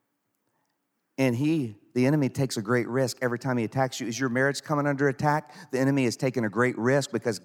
and he the enemy takes a great risk every time he attacks you is your marriage coming under attack the enemy is taking a great risk because